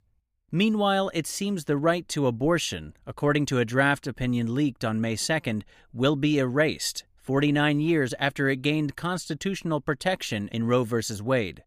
Meanwhile, it seems the right to abortion, according to a draft opinion leaked on May 2nd, will be erased, 49 years after it gained constitutional protection in Roe v. Wade.